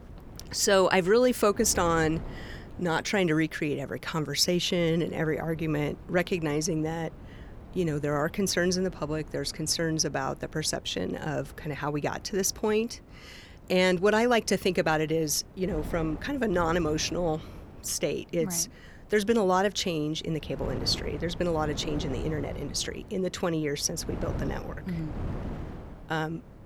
so I've really focused on. Not trying to recreate every conversation and every argument, recognizing that, you know, there are concerns in the public. There's concerns about the perception of kind of how we got to this point. And what I like to think about it is, you know, from kind of a non-emotional state, it's right. there's been a lot of change in the cable industry. There's been a lot of change in the Internet industry in the 20 years since we built the network. Mm-hmm. Um,